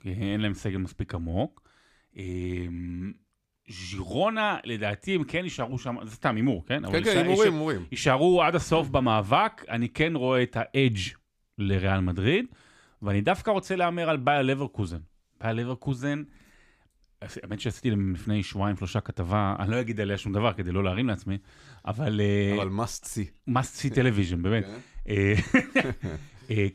כי אין להם סגל מספיק עמוק. אה, ז'ירונה, לדעתי, הם כן יישארו שם, זה סתם הימור, כן? כן, כן, הימורים, כן, הימורים. יישאר, יישארו עד הסוף כן. במאבק. אני כן רואה את האדג' לריאל מדריד. ואני דווקא רוצה להמר על בייר לברקוזן. בייר לברקוזן... האמת שעשיתי לפני שבועיים-שלושה כתבה, אני לא אגיד עליה שום דבר כדי לא להרים לעצמי, אבל... אבל must see. must see טלוויז'ן, באמת.